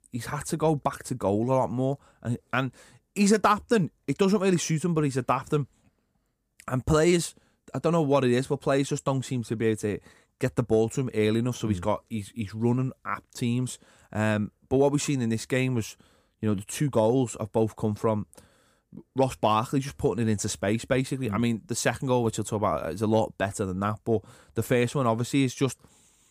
he's had to go back to goal a lot more, and and. He's adapting. It doesn't really suit him, but he's adapting. And players, I don't know what it is, but players just don't seem to be able to get the ball to him early enough. So mm. he's got, he's, he's running apt teams. Um, But what we've seen in this game was, you know, the two goals have both come from Ross Barkley just putting it into space, basically. Mm. I mean, the second goal, which I'll we'll talk about, is a lot better than that. But the first one, obviously, is just,